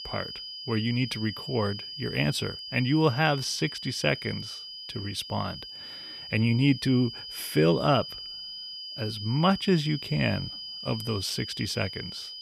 part where you need to record your answer. And you will have 60 seconds to respond. And you need to fill up as much as you can of those 60 seconds.